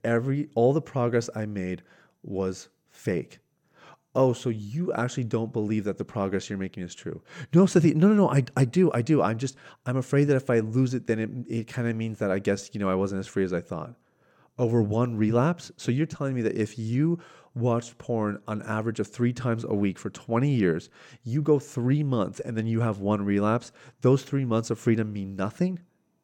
every, all the progress I made was fake. Oh, so you actually don't believe that the progress you're making is true? No, Sethi. no, no, no, I, I do. I do. I'm just, I'm afraid that if I lose it, then it, it kind of means that I guess, you know, I wasn't as free as I thought. Over one relapse? So you're telling me that if you watched porn on average of three times a week for 20 years, you go three months and then you have one relapse, those three months of freedom mean nothing?